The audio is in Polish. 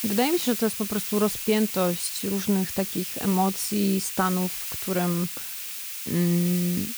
Wydaje mi się, że to jest po prostu rozpiętość różnych takich emocji, stanów, w którym mm,